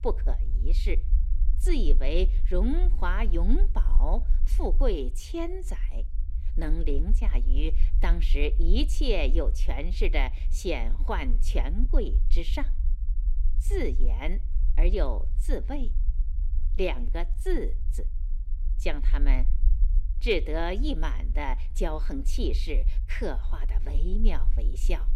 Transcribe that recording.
不可一世，自以为荣华永保，富贵千载，能凌驾于当时一切有权势的显宦权贵之上，自言而又自慰。两个“字字，将他们志得意满的骄横气势刻画的惟妙惟肖